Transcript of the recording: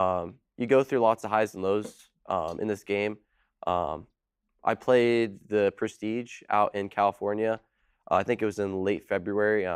you go through lots of highs and lows um, in this game. Um, I played the Prestige out in California. I think it was in late February.